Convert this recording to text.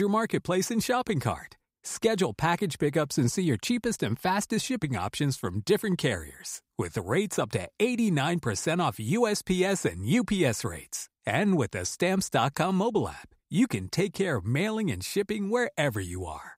marketplace and shopping cart. Schedule package pickups and see your cheapest and fastest shipping options from different carriers. With rates up to 89% off USPS and UPS rates. And with the Stamps.com mobile app, you can take care of mailing and shipping wherever you are.